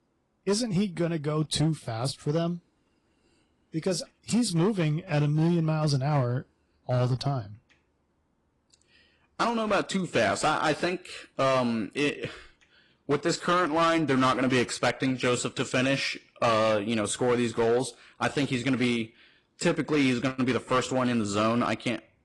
isn't he going to go too fast for them? Because he's moving at a million miles an hour all the time. I don't know about too fast I, I think um, it, with this current line they're not gonna be expecting Joseph to finish uh, you know score these goals I think he's gonna be typically he's gonna be the first one in the zone I can't